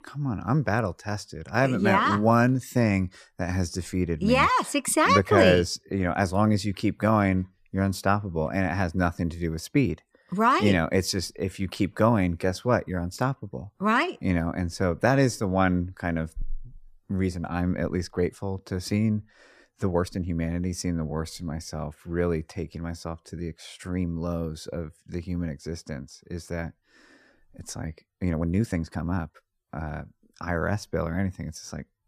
come on, I'm battle tested. I haven't yeah. met one thing that has defeated me. Yes, exactly. Because, you know, as long as you keep going, you're unstoppable and it has nothing to do with speed. Right. You know, it's just if you keep going, guess what? You're unstoppable. Right. You know, and so that is the one kind of reason I'm at least grateful to seeing the worst in humanity, seeing the worst in myself, really taking myself to the extreme lows of the human existence is that it's like, you know, when new things come up, uh, IRS bill or anything, it's just like,